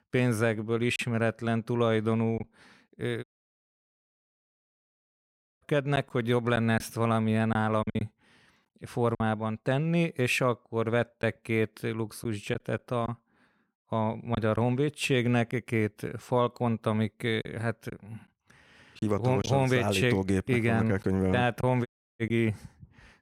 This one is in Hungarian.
pénzekből ismeretlen tulajdonú repkednek, hogy jobb lenne ezt valamilyen állami formában tenni, és akkor vettek két luxusjetet a, a Magyar Honvédségnek, két Falkont, amik hát... Hivatalos szállítógépeknek honvédség, tehát honvédségi